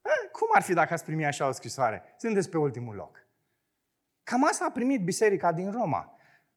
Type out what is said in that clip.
Cum ar fi dacă ați primi așa o scrisoare? Sunteți pe ultimul loc. Cam asta a primit Biserica din Roma.